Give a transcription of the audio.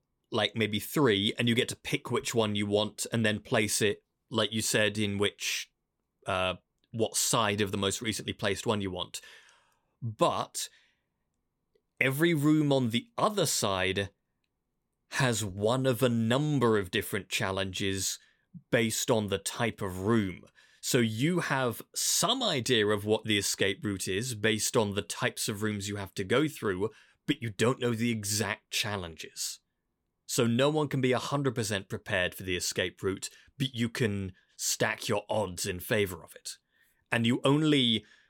like maybe three and you get to pick which one you want and then place it like you said in which uh, what side of the most recently placed one you want but every room on the other side has one of a number of different challenges Based on the type of room. So you have some idea of what the escape route is based on the types of rooms you have to go through, but you don't know the exact challenges. So no one can be 100% prepared for the escape route, but you can stack your odds in favour of it. And you only